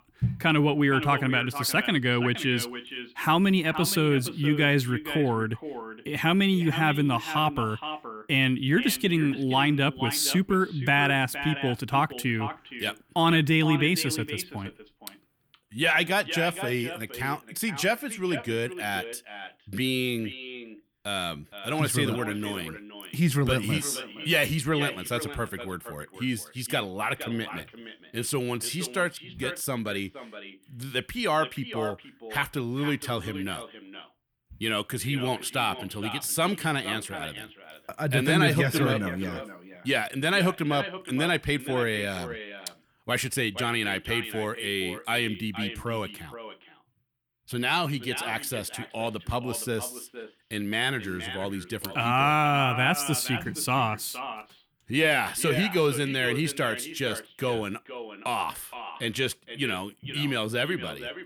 kind of what we were talking about just a second ago, which is how many episodes you guys record, how many you have in the hopper, and you're just getting lined up with super badass people to talk to yep. on a daily basis at this point. Yeah, I got Jeff a an account. See, Jeff is really good at being um, I don't want to rel- say the word annoying. He's relentless. He, yeah, he's relentless. That's a perfect word for it. He's he's got a lot of commitment. And so once he starts get somebody, the PR people have to literally tell him no, you know, because he won't stop until he gets some kind of answer out of them. Uh, a I hooked yes or them up. no, yeah, yeah. And then I hooked him up, and then I paid for a, well, um, I should say Johnny and I paid for a IMDb Pro account. So now he gets access to all the publicists and managers of all these different people. Ah, uh, that's the secret sauce. Yeah. So he goes in there and he starts just going off and just, you know, emails everybody.